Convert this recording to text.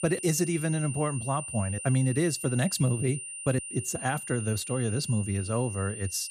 but is it even an important plot point i mean it is for the next movie but it, it's after the story of this movie is over it's